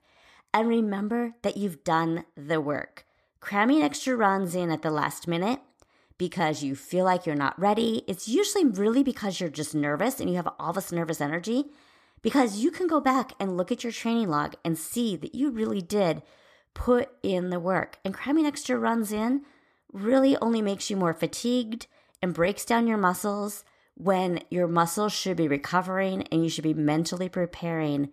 And remember that you've done the work. Cramming extra runs in at the last minute. Because you feel like you're not ready. It's usually really because you're just nervous and you have all this nervous energy because you can go back and look at your training log and see that you really did put in the work. And cramming extra runs in really only makes you more fatigued and breaks down your muscles when your muscles should be recovering and you should be mentally preparing